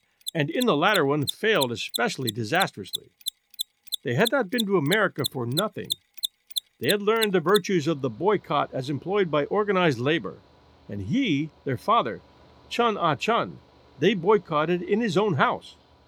And in the latter one, failed especially disastrously. They had not been to America for nothing. They had learned the virtues of the boycott as employed by organized labor, and he, their father, Chun Ah Chun, they boycotted in his own house,